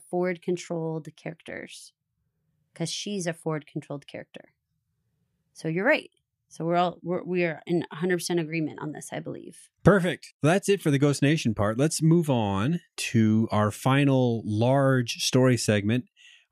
Ford-controlled characters, because she's a Ford-controlled character. So you're right. So we're all we're, we are in 100% agreement on this, I believe. Perfect. Well, that's it for the Ghost Nation part. Let's move on to our final large story segment,